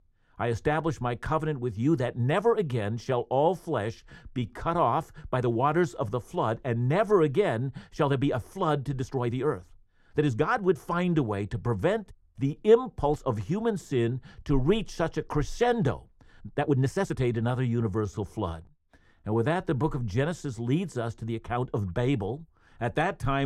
I establish my covenant with you that never again shall all flesh be cut off by the waters of the flood, and never again shall there be a flood to destroy the earth. That is, God would find a way to prevent the impulse of human sin to reach such a crescendo that would necessitate another universal flood. And with that, the book of Genesis leads us to the account of Babel. At that